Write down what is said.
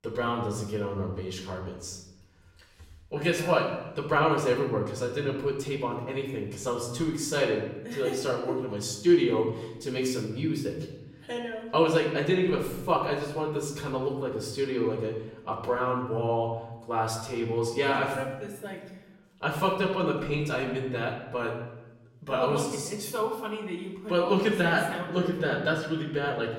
the brown doesn't get on our beige carpets. Well guess what? The brown is everywhere cuz I didn't put tape on anything cuz I was too excited to like start working in my studio to make some music. I know. I was like, I didn't give a fuck. I just want this kind of look like a studio, like a, a brown wall, glass tables. Yeah, you put I put f- up this like. I fucked up on the paint. I admit that, but but oh, I was. look! It's so funny that you put. But all look at this, that! Like, look at that! That's really bad. Like